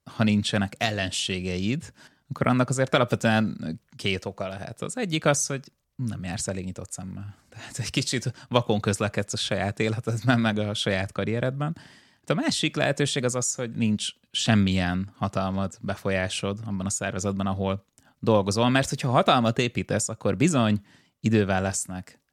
ha nincsenek ellenségeid akkor annak azért alapvetően két oka lehet. Az egyik az, hogy nem jársz elég nyitott szemmel. Tehát egy kicsit vakon közlekedsz a saját életedben, meg a saját karrieredben. De a másik lehetőség az az, hogy nincs semmilyen hatalmad, befolyásod abban a szervezetben, ahol dolgozol, mert hogyha hatalmat építesz, akkor bizony idővel lesznek